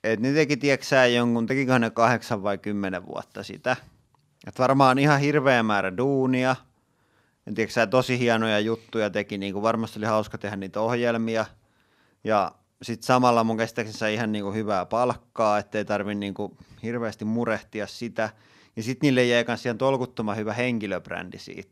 Et ne teki, tiedätkö jonkun, teki ne kahdeksan vai kymmenen vuotta sitä. Et varmaan ihan hirveä määrä duunia. Ja tiedätkö tosi hienoja juttuja teki, niinku varmasti oli hauska tehdä niitä ohjelmia. Ja sit samalla mun käsittääkseni ihan niinku hyvää palkkaa, ettei tarvi niinku hirveästi murehtia sitä. Niin sitten niille jäi myös ihan tolkuttoman hyvä henkilöbrändi